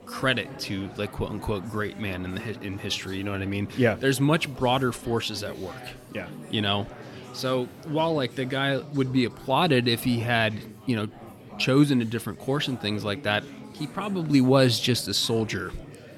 credit to like quote unquote great man in the hi- in history you know what i mean yeah there's much broader forces at work yeah you know so while like the guy would be applauded if he had you know, chosen a different course and things like that. He probably was just a soldier